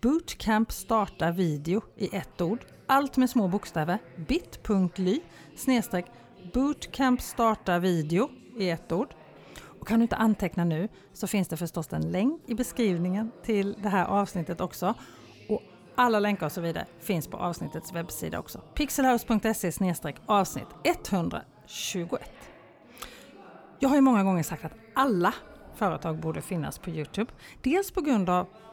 bootcampstartavideo i ett ord. Allt med små bokstäver. Bit.ly snedstreck bootcampstartavideo i ett ord. Och Kan du inte anteckna nu så finns det förstås en länk i beskrivningen till det här avsnittet också. Och Alla länkar och så vidare finns på avsnittets webbsida också. pixelhouse.se avsnitt 121. Jag har ju många gånger sagt att alla företag borde finnas på Youtube. Dels på grund av